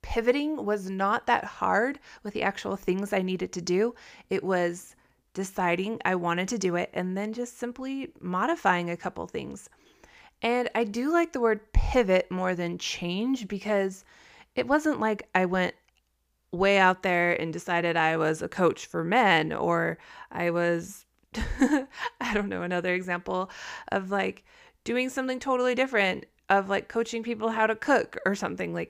Pivoting was not that hard with the actual things I needed to do. It was deciding I wanted to do it and then just simply modifying a couple things. And I do like the word pivot more than change because it wasn't like I went way out there and decided I was a coach for men or I was, I don't know, another example of like doing something totally different of like coaching people how to cook or something